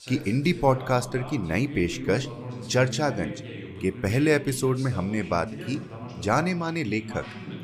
कि इंडी पॉडकास्टर की नई पेशकश चर्चागंज के पहले एपिसोड में हमने बात की जाने माने लेखक